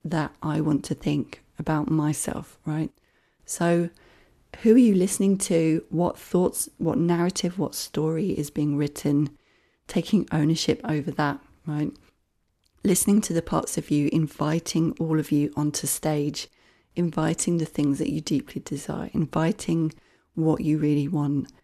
that I want to think about myself, right? So who are you listening to? What thoughts, what narrative, what story is being written, taking ownership over that, right? Listening to the parts of you, inviting all of you onto stage. Inviting the things that you deeply desire, inviting what you really want,